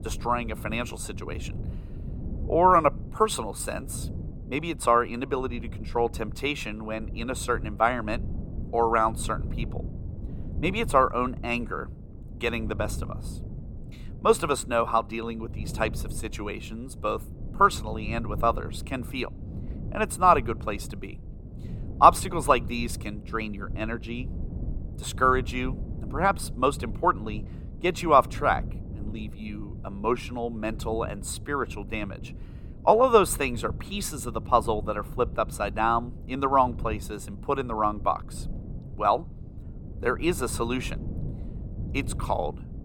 destroying a financial situation. Or on a personal sense, maybe it's our inability to control temptation when in a certain environment or around certain people. Maybe it's our own anger getting the best of us. Most of us know how dealing with these types of situations both personally and with others can feel, and it's not a good place to be. Obstacles like these can drain your energy, discourage you and perhaps most importantly get you off track and leave you emotional, mental and spiritual damage. All of those things are pieces of the puzzle that are flipped upside down in the wrong places and put in the wrong box. Well, there is a solution. It's called